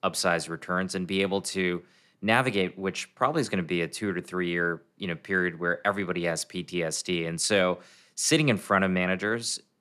upsized returns and be able to navigate, which probably is going to be a two to three year you know, period where everybody has PTSD. And so, sitting in front of managers,